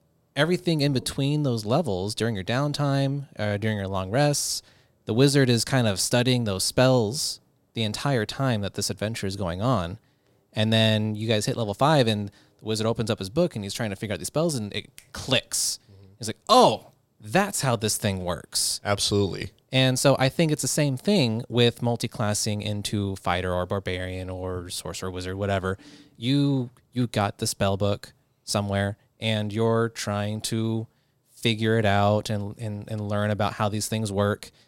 everything in between those levels during your downtime, uh, during your long rests, the wizard is kind of studying those spells the entire time that this adventure is going on, and then you guys hit level five and the wizard opens up his book and he's trying to figure out these spells and it clicks. He's mm-hmm. like, oh. That's how this thing works. Absolutely. And so I think it's the same thing with multi-classing into fighter or barbarian or sorcerer wizard, whatever. You you got the spell book somewhere and you're trying to figure it out and, and, and learn about how these things work.